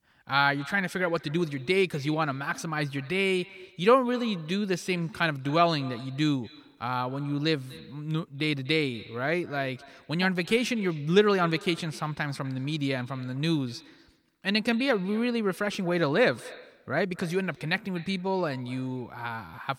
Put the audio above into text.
Uh, you're trying to figure out what to do with your day because you want to maximize your day. you don't really do the same kind of dwelling that you do uh, when you live day to day right like when you're on vacation you're literally on vacation sometimes from the media and from the news and it can be a really refreshing way to live right because you end up connecting with people and you uh,